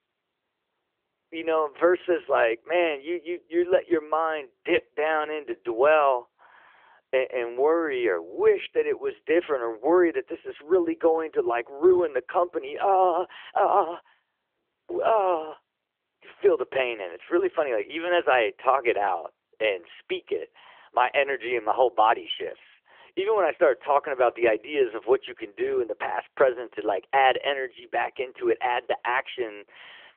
you know versus like man you you, you let your mind dip down into dwell and worry or wish that it was different or worry that this is really going to like ruin the company. Uh uh. Uh feel the pain and it. it's really funny. Like, even as I talk it out and speak it, my energy and my whole body shifts. Even when I start talking about the ideas of what you can do in the past, present to like add energy back into it, add the action